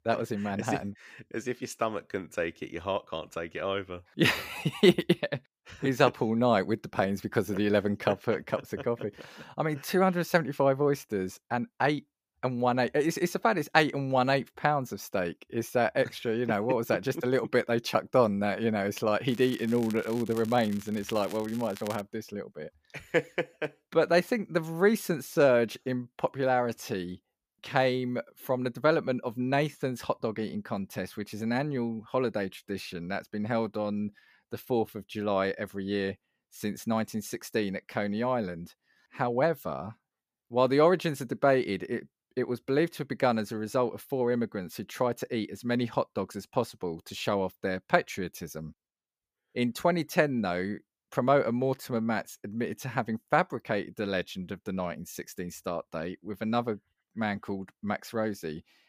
That was in Manhattan. As if, as if your stomach couldn't take it, your heart can't take it either. Yeah. yeah. He's up all night with the pains because of the 11 cup, cups of coffee. I mean, 275 oysters and eight. And one eight it's, it's about it's eight and one eighth pounds of steak is that extra you know what was that just a little bit they chucked on that you know it's like he'd eaten all the, all the remains and it's like well you might as well have this little bit but they think the recent surge in popularity came from the development of nathan's hot dog eating contest which is an annual holiday tradition that's been held on the fourth of july every year since 1916 at coney island however while the origins are debated it it was believed to have begun as a result of four immigrants who tried to eat as many hot dogs as possible to show off their patriotism. In 2010, though, promoter Mortimer Mats admitted to having fabricated the legend of the 1916 start date with another man called Max Rosie